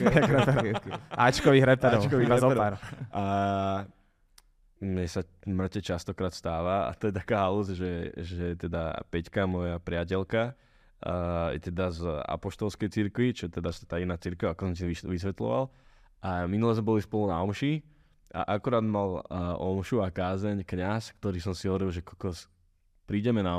okay, Ačkový reperu, iba zo pár. A mne sa mŕte častokrát stáva, a to je taká halus, že, že, teda Peťka, moja priateľka, je teda z apoštolskej církvy, čo je teda tajná iná církva, ako som si vysvetloval. A minule sme boli spolu na Omši, a akurát mal a, Omšu a kázeň kňaz, ktorý som si hovoril, že kokos, prídeme na